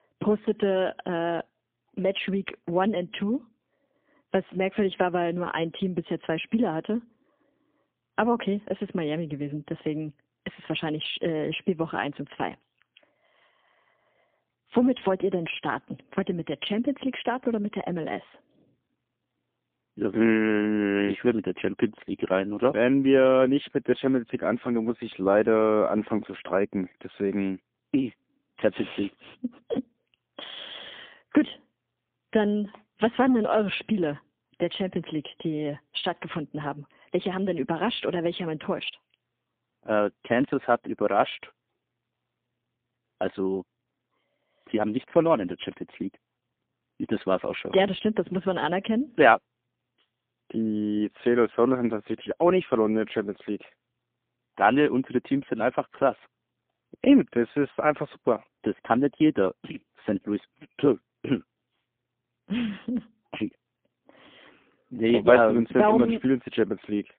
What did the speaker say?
postete. Äh, Matchweek 1 and 2, was merkwürdig war, weil nur ein Team bisher zwei Spieler hatte. Aber okay, es ist Miami gewesen. Deswegen ist es wahrscheinlich Spielwoche 1 und 2. Womit wollt ihr denn starten? Wollt ihr mit der Champions League starten oder mit der MLS? Ich würde mit der Champions League rein, oder? Wenn wir nicht mit der Champions League anfangen, dann muss ich leider anfangen zu streiken. Deswegen Champions League. Gut. Dann, was waren denn eure Spiele der Champions League, die stattgefunden haben? Welche haben denn überrascht oder welche haben enttäuscht? Äh, Kansas hat überrascht. Also, sie haben nicht verloren in der Champions League. Und das war's auch schon. Ja, das stimmt, das muss man anerkennen. Ja. Die Seattle Sounders sind tatsächlich auch nicht verloren in der Champions League. Daniel, unsere Teams sind einfach krass. Eben, das ist einfach super. Das kann nicht jeder. St. Louis. ja, weißt du, dann spielen sie Champions League.